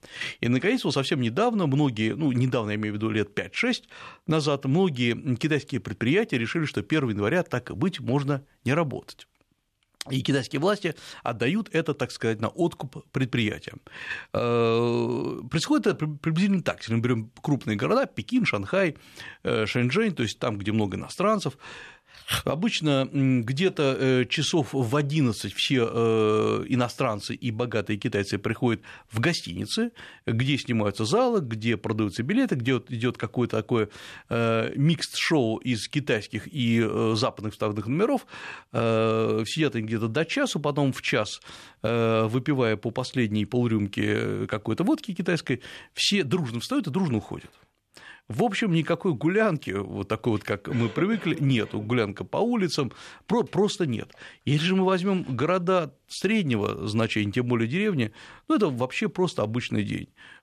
И, наконец, совсем недавно многие, ну, недавно, я имею в виду лет 5-6 назад, многие китайские предприятия решили, что 1 января так и быть можно не работать. И китайские власти отдают это, так сказать, на откуп предприятиям. Происходит это приблизительно так. Если мы берем крупные города, Пекин, Шанхай, Шэньчжэнь, то есть там, где много иностранцев, Обычно где-то часов в 11 все иностранцы и богатые китайцы приходят в гостиницы, где снимаются залы, где продаются билеты, где вот идет какое-то такое микс-шоу из китайских и западных вставных номеров. Сидят они где-то до часу, потом в час, выпивая по последней полрюмке какой-то водки китайской, все дружно встают и дружно уходят. В общем, никакой гулянки, вот такой вот, как мы привыкли, нет. Гулянка по улицам, просто нет. Если же мы возьмем города... Среднего значения, тем более деревни, Но ну, это вообще просто обычный день.